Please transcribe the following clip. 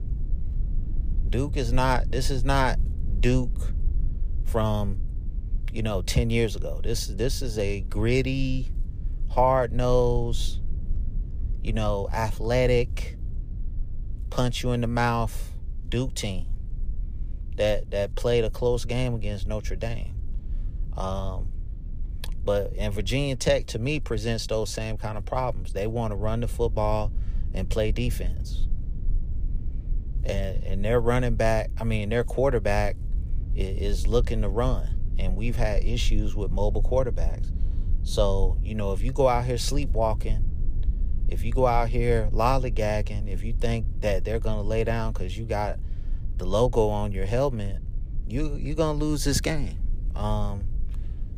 Duke is not. This is not Duke from you know ten years ago. This this is a gritty, hard nosed. You know, athletic punch you in the mouth, Duke team that that played a close game against Notre Dame. Um, but and Virginia Tech to me presents those same kind of problems. They want to run the football and play defense, and and their running back. I mean, their quarterback is looking to run, and we've had issues with mobile quarterbacks. So you know, if you go out here sleepwalking. If you go out here lollygagging, if you think that they're going to lay down because you got the logo on your helmet, you're you going to lose this game. Um,